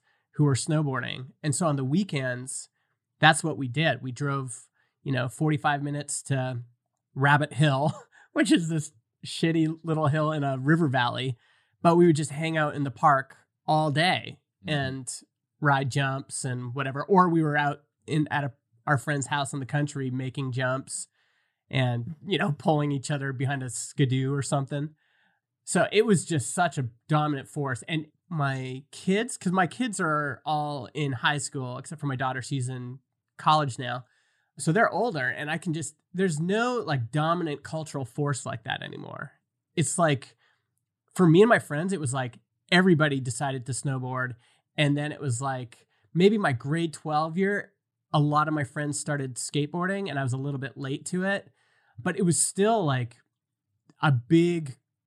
who were snowboarding and so on the weekends that's what we did we drove you know 45 minutes to rabbit hill which is this shitty little hill in a river valley but we would just hang out in the park all day and ride jumps and whatever or we were out in at a, our friend's house in the country making jumps and you know pulling each other behind a skidoo or something so it was just such a dominant force and my kids, because my kids are all in high school except for my daughter, she's in college now. So they're older, and I can just, there's no like dominant cultural force like that anymore. It's like for me and my friends, it was like everybody decided to snowboard. And then it was like maybe my grade 12 year, a lot of my friends started skateboarding, and I was a little bit late to it, but it was still like a big,